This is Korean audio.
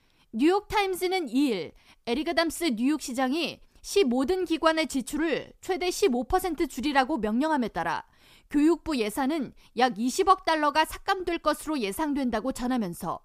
뉴욕타임스는 2일 에리그담스 뉴욕시장이 시 모든 기관의 지출을 최대 15% 줄이라고 명령함에 따라 교육부 예산은 약 20억 달러가 삭감될 것으로 예상된다고 전하면서